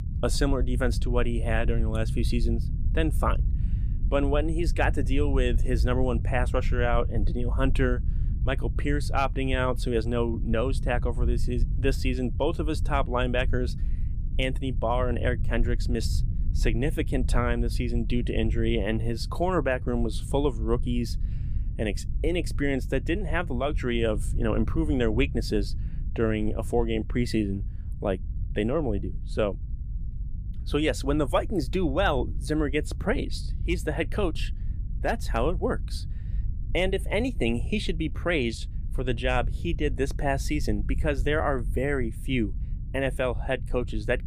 a similar defense to what he had during the last few seasons? Then fine. But when he's got to deal with his number one pass rusher out and Daniel Hunter. Michael Pierce opting out, so he has no nose tackle for this this season. Both of his top linebackers, Anthony Barr and Eric Kendricks, miss significant time this season due to injury, and his cornerback room was full of rookies and inexperienced that didn't have the luxury of you know improving their weaknesses during a four-game preseason like they normally do. So so yes, when the Vikings do well, Zimmer gets praised. He's the head coach. That's how it works. And if anything, he should be praised for the job he did this past season because there are very few NFL head coaches that